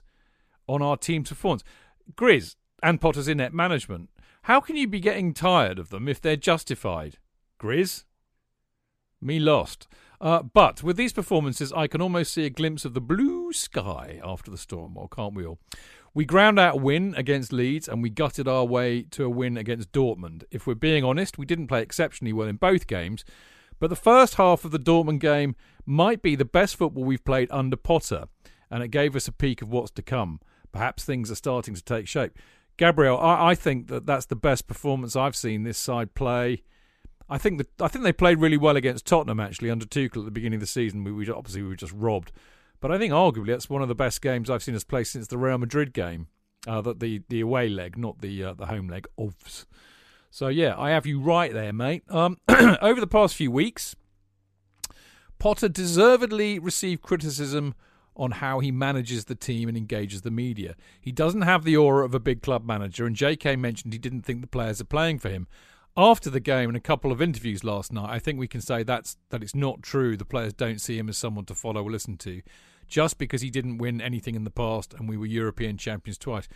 on our team's performance. Grizz and Potter's net management. How can you be getting tired of them if they're justified, Grizz? Me lost. Uh, but with these performances i can almost see a glimpse of the blue sky after the storm. or well, can't we all? we ground out a win against leeds and we gutted our way to a win against dortmund. if we're being honest, we didn't play exceptionally well in both games. but the first half of the dortmund game might be the best football we've played under potter. and it gave us a peek of what's to come. perhaps things are starting to take shape. gabriel, i, I think that that's the best performance i've seen this side play. I think the, I think they played really well against Tottenham, actually, under Tuchel at the beginning of the season. We, we Obviously, we were just robbed. But I think, arguably, that's one of the best games I've seen us play since the Real Madrid game. Uh, the, the the away leg, not the uh, the home leg. Oof. So, yeah, I have you right there, mate. Um, over the past few weeks, Potter deservedly received criticism on how he manages the team and engages the media. He doesn't have the aura of a big club manager, and JK mentioned he didn't think the players are playing for him after the game and a couple of interviews last night i think we can say that's that it's not true the players don't see him as someone to follow or listen to just because he didn't win anything in the past and we were european champions twice